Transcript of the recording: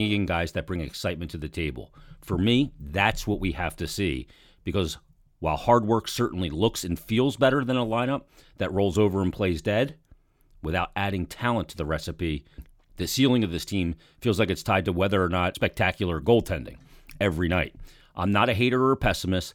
in guys that bring excitement to the table. For me, that's what we have to see, because. While hard work certainly looks and feels better than a lineup that rolls over and plays dead without adding talent to the recipe, the ceiling of this team feels like it's tied to whether or not spectacular goaltending every night. I'm not a hater or a pessimist.